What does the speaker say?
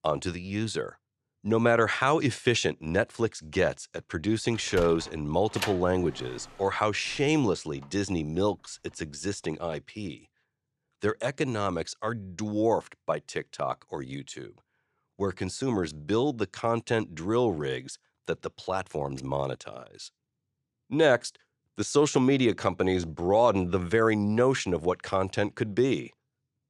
onto the user. No matter how efficient Netflix gets at producing shows in multiple languages or how shamelessly Disney milks its existing IP, their economics are dwarfed by TikTok or YouTube where consumers build the content drill rigs that the platforms monetize. Next, the social media companies broaden the very notion of what content could be.